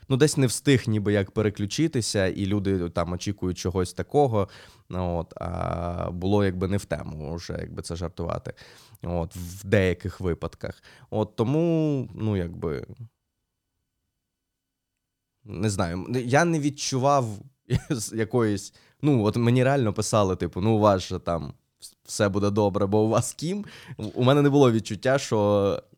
ну, десь не встиг ніби як переключитися, і люди там очікують чогось такого. От, а було якби не в тему. Вже якби це жартувати от, в деяких випадках. От, тому ну, як би не знаю. Я не відчував якоїсь. Ну, от Мені реально писали, типу, ну, у вас там все буде добре, бо у вас ким. У мене не було відчуття, що